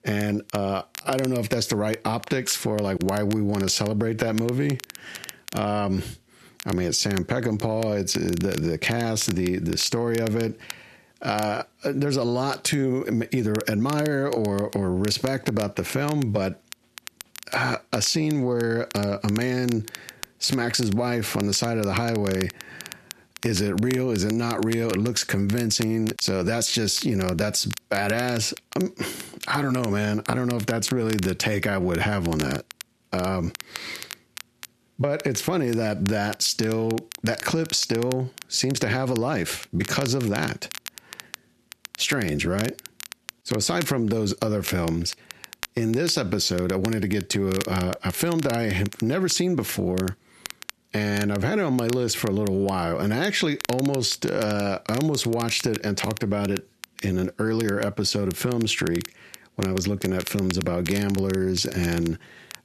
and uh I don't know if that's the right optics for like why we want to celebrate that movie. Um, I mean, it's Sam Peckinpah, it's the the cast, the the story of it. Uh, there's a lot to either admire or or respect about the film, but a scene where a, a man smacks his wife on the side of the highway—is it real? Is it not real? It looks convincing, so that's just you know that's badass. I'm, I don't know, man. I don't know if that's really the take I would have on that. Um, but it's funny that that still that clip still seems to have a life because of that. Strange, right? So aside from those other films, in this episode, I wanted to get to a, a film that I have never seen before, and I've had it on my list for a little while, and I actually almost uh I almost watched it and talked about it in an earlier episode of Film Streak. When i was looking at films about gamblers and